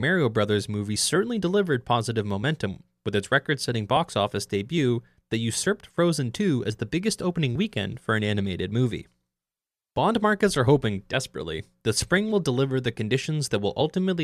Mario Bros. movie certainly delivered positive momentum with its record-setting box office debut that usurped Frozen 2 as the biggest opening weekend for an animated movie. Bond markets are hoping desperately the spring will deliver the conditions that will